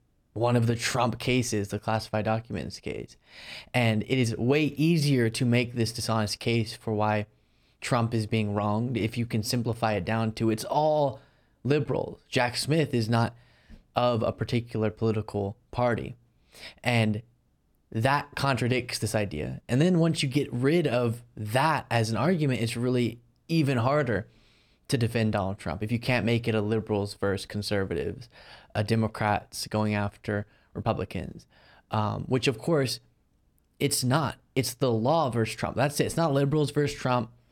one of the Trump cases, the classified documents case. And it is way easier to make this dishonest case for why Trump is being wronged if you can simplify it down to it's all liberals. Jack Smith is not of a particular political party. And That contradicts this idea. And then once you get rid of that as an argument, it's really even harder to defend Donald Trump if you can't make it a liberals versus conservatives, a Democrats going after Republicans, Um, which of course it's not. It's the law versus Trump. That's it. It's not liberals versus Trump.